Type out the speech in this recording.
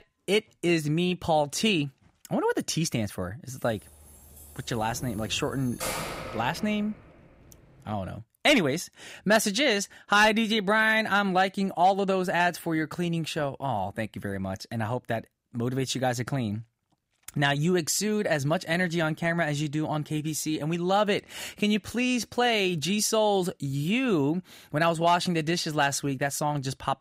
It Is Me, Paul T. I wonder what the T stands for. Is it like, what's your last name? Like shortened last name? I don't know. Anyways, message is Hi, DJ Brian. I'm liking all of those ads for your cleaning show. Oh, thank you very much. And I hope that motivates you guys to clean now you exude as much energy on camera as you do on KPC, and we love it can you please play g soul's you when i was washing the dishes last week that song just